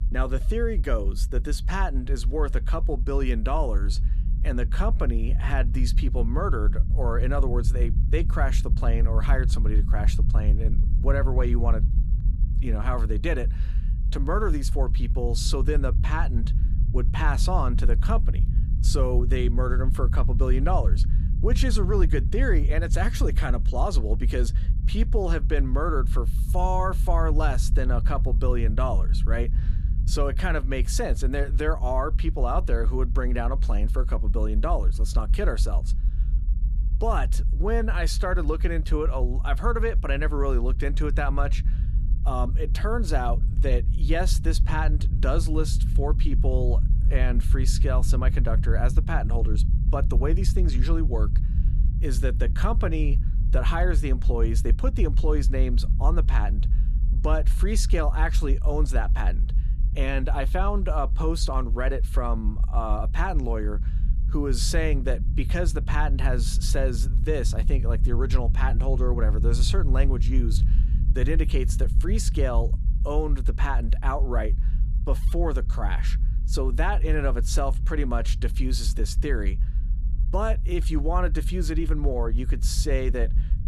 Now, the theory goes that this patent is worth a couple billion dollars. And the company had these people murdered, or in other words, they they crashed the plane or hired somebody to crash the plane in whatever way you want you know, however they did it to murder these four people so then the patent would pass on to the company so they murdered them for a couple billion dollars which is a really good theory and it's actually kind of plausible because people have been murdered for far far less than a couple billion dollars right so it kind of makes sense and there there are people out there who would bring down a plane for a couple billion dollars let's not kid ourselves but when i started looking into it i've heard of it but i never really looked into it that much um, it turns out that yes, this patent does list four people and Freescale Semiconductor as the patent holders. But the way these things usually work is that the company that hires the employees they put the employees' names on the patent. But Freescale actually owns that patent, and I found a post on Reddit from a patent lawyer who was saying that because the patent has says this, I think like the original patent holder or whatever. There's a certain language used. That indicates that Freescale owned the patent outright before the crash. So, that in and of itself pretty much diffuses this theory. But if you want to diffuse it even more, you could say that